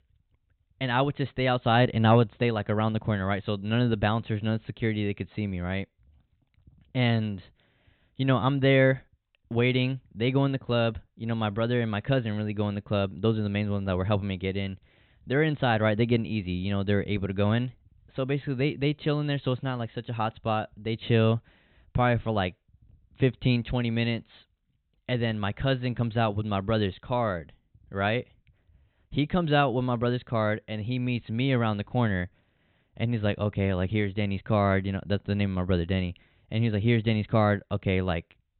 and i would just stay outside and i would stay like around the corner right so none of the bouncers none of the security they could see me right and you know i'm there waiting they go in the club you know my brother and my cousin really go in the club those are the main ones that were helping me get in they're inside right they're getting easy you know they're able to go in so basically they they chill in there so it's not like such a hot spot they chill probably for like 15 20 minutes and then my cousin comes out with my brother's card, right? He comes out with my brother's card and he meets me around the corner. And he's like, okay, like here's Danny's card. You know, that's the name of my brother, Danny. And he's like, here's Danny's card. Okay, like,